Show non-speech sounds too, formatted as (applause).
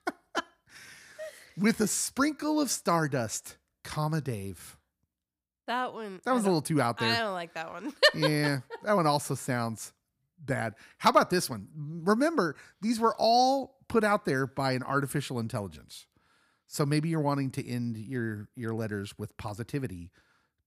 (laughs) with a sprinkle of stardust, comma Dave. That one. That was a little too out there. I don't like that one. (laughs) yeah, that one also sounds bad. How about this one? Remember, these were all put out there by an artificial intelligence. So maybe you're wanting to end your your letters with positivity.